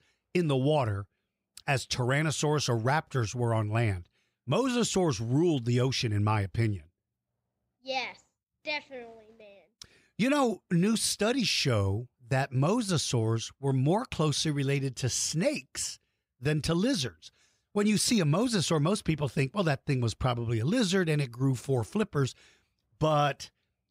in the water as Tyrannosaurus or raptors were on land. Mosasaurs ruled the ocean, in my opinion. Yes, definitely, man. You know, new studies show that Mosasaurs were more closely related to snakes than to lizards. When you see a mosasaur, most people think, well, that thing was probably a lizard and it grew four flippers. But